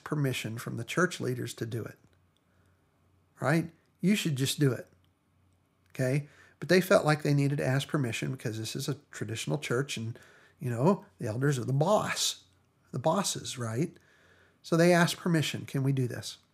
permission from the church leaders to do it. Right? You should just do it. Okay? But they felt like they needed to ask permission because this is a traditional church and, you know, the elders are the boss. The bosses, right? So they asked permission, can we do this?